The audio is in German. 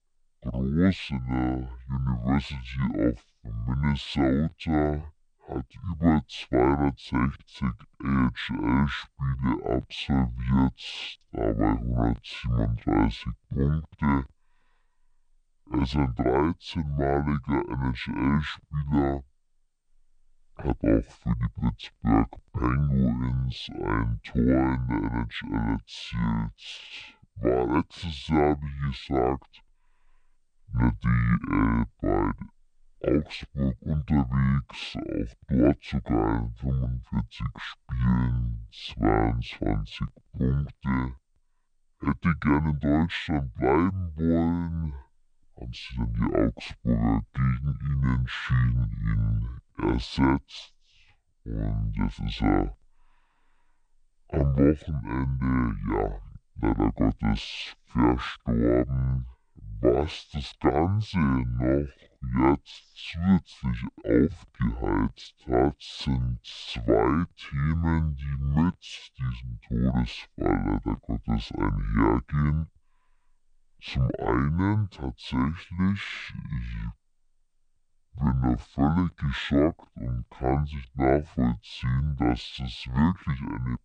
Groß in der University of Minnesota hat über 260 AHL-Spiele absolviert, dabei 137 Punkte. Er ist ein 13-maliger NHL-Spieler, hat auch für die Pittsburgh Penguins ein Tor in der NHL erzielt, war letztes Jahr, wie gesagt, in der DEL bei Augsburg unterwegs, auch dort sogar in 45 Spielen 22 Punkte. Hätte gerne in Deutschland bleiben wollen, haben sich dann die Augsburger gegen ihn entschieden, ihn ersetzt und jetzt ist er am Wochenende ja leider Gottes verstorben was das ganze noch jetzt zusätzlich aufgeheizt hat sind zwei Themen die mit diesem Todesfall leider Gottes einhergehen zum einen tatsächlich ich bin da völlig geschockt und kann sich nachvollziehen dass es wirklich eine